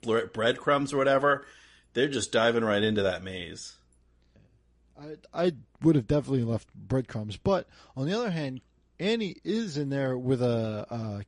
breadcrumbs or whatever. They're just diving right into that maze i I would have definitely left breadcrumbs but on the other hand annie is in there with a, a